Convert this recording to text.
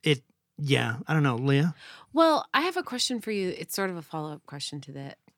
it, yeah, I don't know, Leah. Well, I have a question for you. It's sort of a follow up question to that